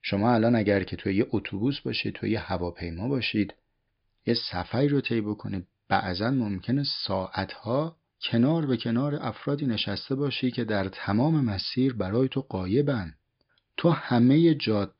شما الان اگر که توی یه اتوبوس باشید توی یه هواپیما باشید یه سفری رو طی بکنید بعضا ممکنه ساعتها کنار به کنار افرادی نشسته باشی که در تمام مسیر برای تو قایبن تو همه